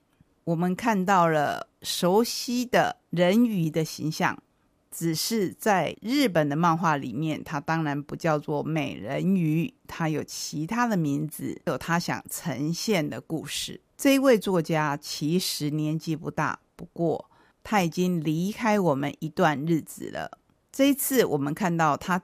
。我们看到了。熟悉的人鱼的形象，只是在日本的漫画里面，它当然不叫做美人鱼，它有其他的名字，有它想呈现的故事。这一位作家其实年纪不大，不过他已经离开我们一段日子了。这一次我们看到他